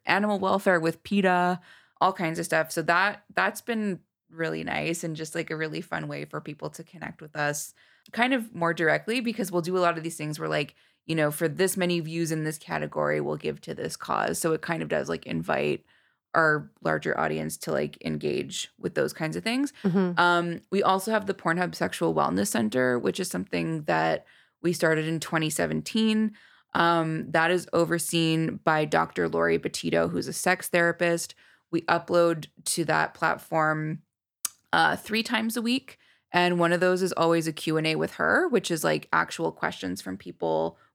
animal welfare with peta all kinds of stuff so that that's been really nice and just like a really fun way for people to connect with us kind of more directly because we'll do a lot of these things where like you know for this many views in this category we'll give to this cause so it kind of does like invite our larger audience to like engage with those kinds of things mm-hmm. um, we also have the pornhub sexual wellness center which is something that we started in 2017 um, that is overseen by Dr. Lori Batito, who's a sex therapist. We upload to that platform uh, three times a week. And one of those is always a Q&A with her, which is like actual questions from people